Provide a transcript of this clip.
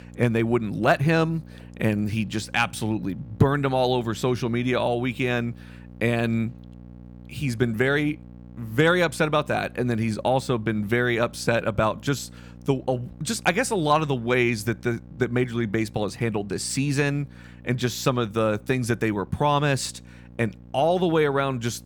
and they wouldn't let him and he just absolutely burned them all over social media all weekend and he's been very very upset about that and then he's also been very upset about just the uh, just i guess a lot of the ways that the that major league baseball has handled this season and just some of the things that they were promised and all the way around just